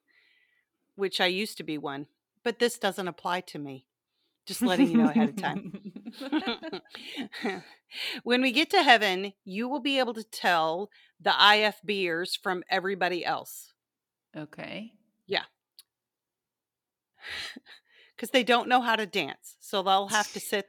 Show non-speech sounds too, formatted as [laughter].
which I used to be one, but this doesn't apply to me. Just letting you know ahead of time. [laughs] [laughs] when we get to heaven, you will be able to tell the IFBers from everybody else. Okay. Yeah. Because [laughs] they don't know how to dance. So they'll have to sit